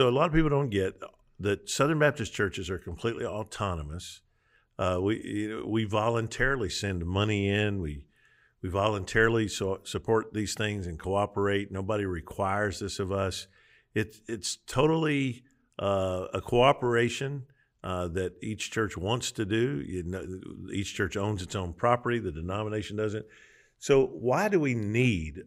a lot of people don't get that Southern Baptist churches are completely autonomous. Uh, we you know, we voluntarily send money in. We we voluntarily so- support these things and cooperate. Nobody requires this of us. It's it's totally uh, a cooperation uh, that each church wants to do. You know, each church owns its own property. The denomination doesn't. So, why do we need